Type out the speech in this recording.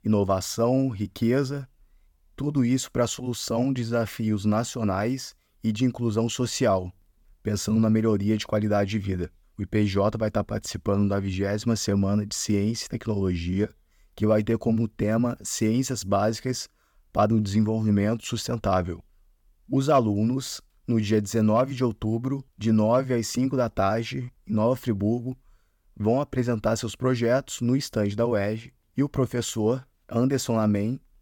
inovação, riqueza, tudo isso para a solução de desafios nacionais. E de inclusão social, pensando na melhoria de qualidade de vida. O IPJ vai estar participando da 20 semana de Ciência e Tecnologia, que vai ter como tema Ciências Básicas para o um Desenvolvimento Sustentável. Os alunos, no dia 19 de outubro, de 9 às 5 da tarde, em Nova Friburgo, vão apresentar seus projetos no estande da UERJ e o professor Anderson Lamém